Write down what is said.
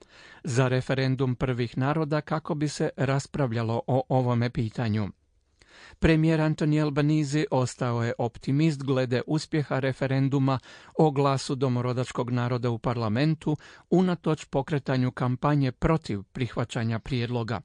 za referendum Prvih naroda kako bi se raspravljalo o ovome pitanju. Premijer Antoni Albanizi ostao je optimist glede uspjeha referenduma o glasu domorodačkog naroda u parlamentu unatoč pokretanju kampanje protiv prihvaćanja prijedloga.